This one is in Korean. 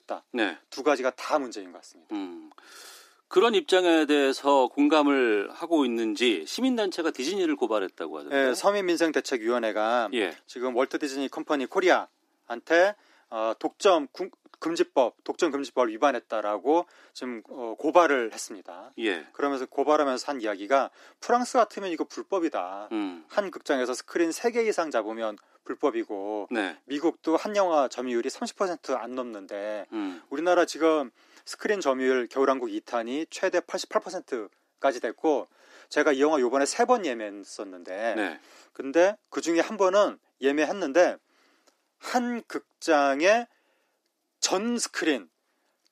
네. 두 가지가 다 문제인 것 같습니다. 음. 그런 입장에 대해서 공감을 하고 있는지 시민단체가 디즈니를 고발했다고 하던데 네, 서민민생대책위원회가 예. 지금 월터디즈니 컴퍼니 코리아한테 독점 금지법, 독점 금지법을 위반했다라고 지금 고발을 했습니다. 예. 그러면서 고발하면서 한 이야기가 프랑스 같으면 이거 불법이다. 음. 한 극장에서 스크린 3개 이상 잡으면 불법이고 네. 미국도 한 영화 점유율이 30%안 넘는데 음. 우리나라 지금 스크린 점유율 겨울왕국 2탄이 최대 88%까지 됐고 제가 이 영화 이번에3번 예매했었는데 네. 근데 그 중에 한 번은 예매했는데 한 극장의 전 스크린